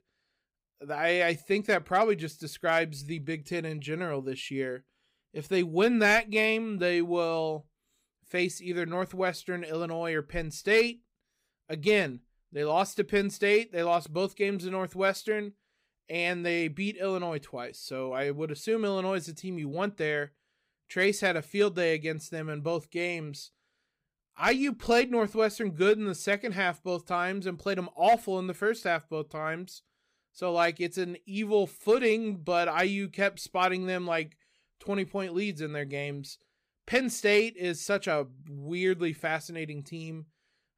i, I think that probably just describes the big ten in general this year if they win that game they will face either northwestern illinois or penn state again they lost to Penn State. They lost both games to Northwestern, and they beat Illinois twice. So I would assume Illinois is the team you want there. Trace had a field day against them in both games. IU played Northwestern good in the second half both times and played them awful in the first half both times. So, like, it's an evil footing, but IU kept spotting them like 20-point leads in their games. Penn State is such a weirdly fascinating team.